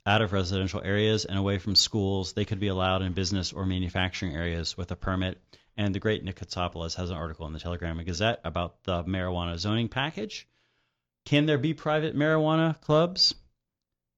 out of residential areas and away from schools. They could be allowed in business or manufacturing areas with a permit. And the great Nicotopoulos has an article in the Telegram and Gazette about the marijuana zoning package. Can there be private marijuana clubs?